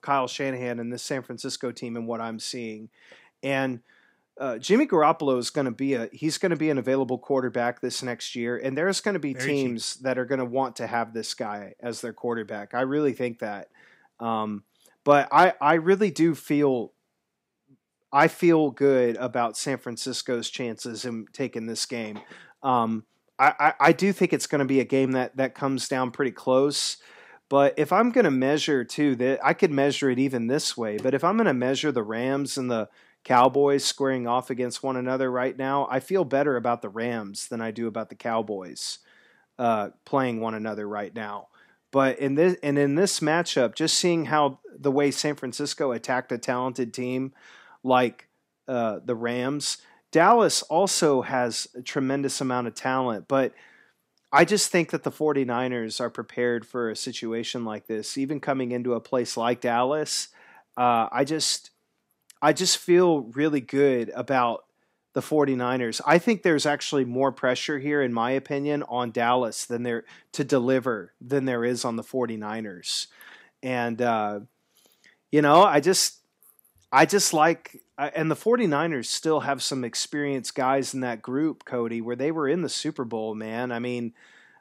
Kyle Shanahan and the San Francisco team and what I'm seeing. And uh Jimmy Garoppolo is going to be a he's going to be an available quarterback this next year and there's going to be Very teams cheap. that are going to want to have this guy as their quarterback. I really think that um but I I really do feel I feel good about San Francisco's chances in taking this game. Um I, I do think it's going to be a game that that comes down pretty close, but if I'm going to measure too, that I could measure it even this way. But if I'm going to measure the Rams and the Cowboys squaring off against one another right now, I feel better about the Rams than I do about the Cowboys uh, playing one another right now. But in this and in this matchup, just seeing how the way San Francisco attacked a talented team like uh, the Rams. Dallas also has a tremendous amount of talent but I just think that the 49ers are prepared for a situation like this even coming into a place like Dallas. Uh, I just I just feel really good about the 49ers. I think there's actually more pressure here in my opinion on Dallas than there to deliver than there is on the 49ers. And uh, you know, I just I just like and the 49ers still have some experienced guys in that group cody where they were in the super bowl man i mean